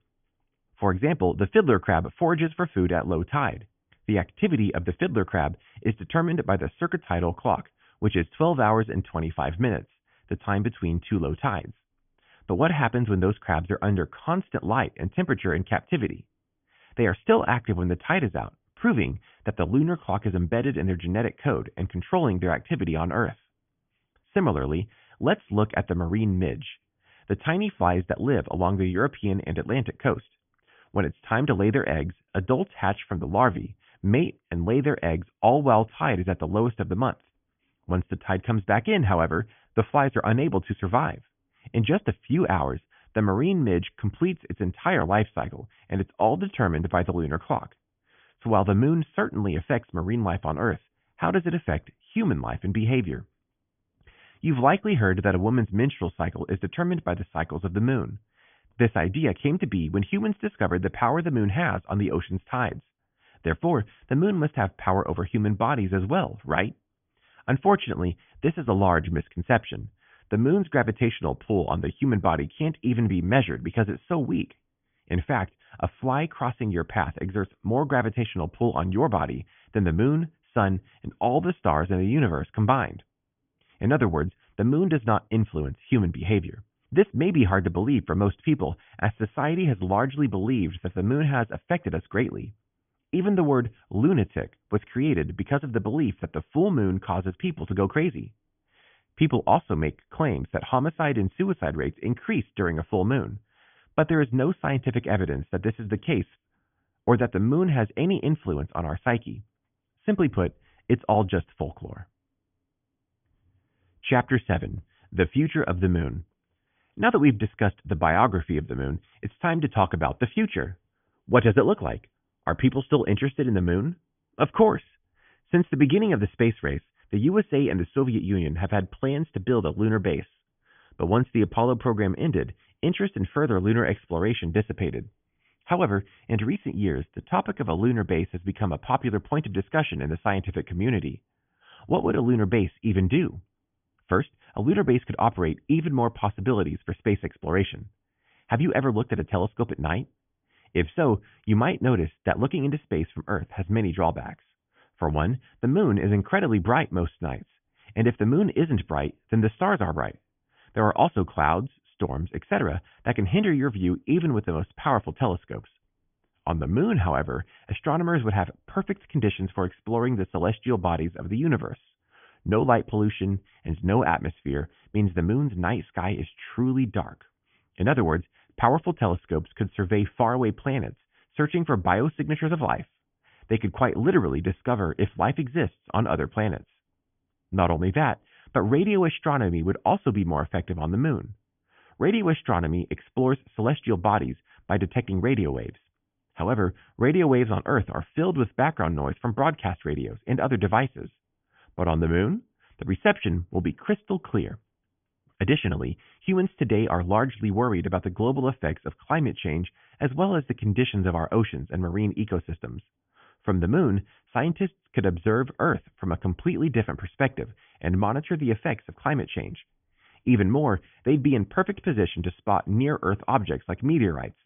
For example, the fiddler crab forages for food at low tide. The activity of the fiddler crab is determined by the circatidal clock. Which is 12 hours and 25 minutes, the time between two low tides. But what happens when those crabs are under constant light and temperature in captivity? They are still active when the tide is out, proving that the lunar clock is embedded in their genetic code and controlling their activity on Earth. Similarly, let's look at the marine midge, the tiny flies that live along the European and Atlantic coast. When it's time to lay their eggs, adults hatch from the larvae, mate, and lay their eggs all while tide is at the lowest of the month. Once the tide comes back in, however, the flies are unable to survive. In just a few hours, the marine midge completes its entire life cycle, and it's all determined by the lunar clock. So while the moon certainly affects marine life on Earth, how does it affect human life and behavior? You've likely heard that a woman's menstrual cycle is determined by the cycles of the moon. This idea came to be when humans discovered the power the moon has on the ocean's tides. Therefore, the moon must have power over human bodies as well, right? Unfortunately, this is a large misconception. The moon's gravitational pull on the human body can't even be measured because it's so weak. In fact, a fly crossing your path exerts more gravitational pull on your body than the moon, sun, and all the stars in the universe combined. In other words, the moon does not influence human behavior. This may be hard to believe for most people, as society has largely believed that the moon has affected us greatly. Even the word lunatic was created because of the belief that the full moon causes people to go crazy. People also make claims that homicide and suicide rates increase during a full moon, but there is no scientific evidence that this is the case or that the moon has any influence on our psyche. Simply put, it's all just folklore. Chapter 7 The Future of the Moon. Now that we've discussed the biography of the moon, it's time to talk about the future. What does it look like? Are people still interested in the moon? Of course! Since the beginning of the space race, the USA and the Soviet Union have had plans to build a lunar base. But once the Apollo program ended, interest in further lunar exploration dissipated. However, in recent years, the topic of a lunar base has become a popular point of discussion in the scientific community. What would a lunar base even do? First, a lunar base could operate even more possibilities for space exploration. Have you ever looked at a telescope at night? If so, you might notice that looking into space from Earth has many drawbacks. For one, the moon is incredibly bright most nights, and if the moon isn't bright, then the stars are bright. There are also clouds, storms, etc., that can hinder your view even with the most powerful telescopes. On the moon, however, astronomers would have perfect conditions for exploring the celestial bodies of the universe. No light pollution and no atmosphere means the moon's night sky is truly dark. In other words, powerful telescopes could survey faraway planets searching for biosignatures of life. They could quite literally discover if life exists on other planets. Not only that, but radio astronomy would also be more effective on the Moon. Radio astronomy explores celestial bodies by detecting radio waves. However, radio waves on Earth are filled with background noise from broadcast radios and other devices. But on the Moon, the reception will be crystal clear. Additionally, humans today are largely worried about the global effects of climate change, as well as the conditions of our oceans and marine ecosystems. From the moon, scientists could observe Earth from a completely different perspective and monitor the effects of climate change. Even more, they'd be in perfect position to spot near Earth objects like meteorites